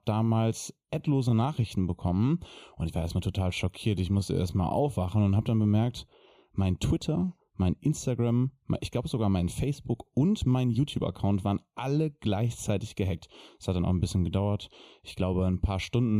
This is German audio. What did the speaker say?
damals etlose Nachrichten bekommen. Und ich war erstmal total schockiert. Ich musste erstmal aufwachen und habe dann bemerkt, mein Twitter. Mein Instagram, ich glaube sogar mein Facebook und mein YouTube-Account waren alle gleichzeitig gehackt. Es hat dann auch ein bisschen gedauert. Ich glaube, ein paar Stunden,